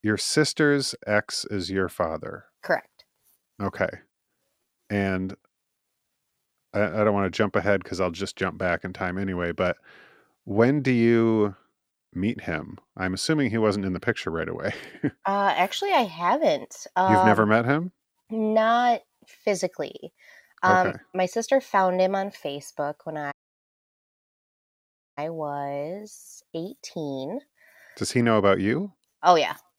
your sister's ex is your father. Okay. And I, I don't want to jump ahead because I'll just jump back in time anyway. But when do you meet him? I'm assuming he wasn't in the picture right away. uh, actually, I haven't. You've uh, never met him? Not physically. Okay. Um, my sister found him on Facebook when I was 18. Does he know about you? Oh, yeah.